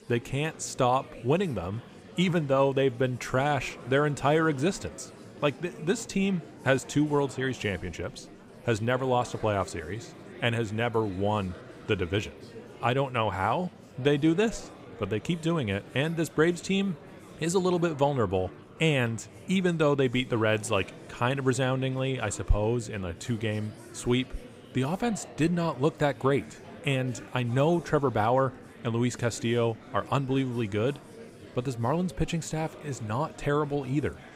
they can't stop winning them even though they've been trash their entire existence like th- this team has two world series championships has never lost a playoff series and has never won the division i don't know how they do this but they keep doing it. And this Braves team is a little bit vulnerable. And even though they beat the Reds like kind of resoundingly, I suppose, in a two game sweep, the offense did not look that great. And I know Trevor Bauer and Luis Castillo are unbelievably good, but this Marlins pitching staff is not terrible either.